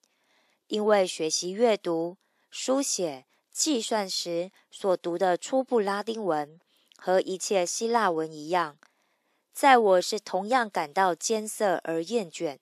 因为学习阅读、书写、计算时所读的初步拉丁文和一切希腊文一样，在我是同样感到艰涩而厌倦